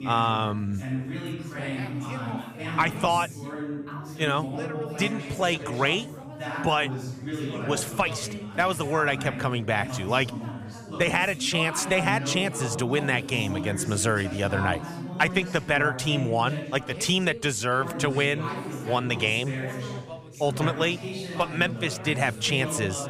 um i thought you know didn't play great but was feisty that was the word I kept coming back to like they had a chance they had chances to win that game against Missouri the other night I think the better team won like the team that deserved to win won the game ultimately but Memphis did have chances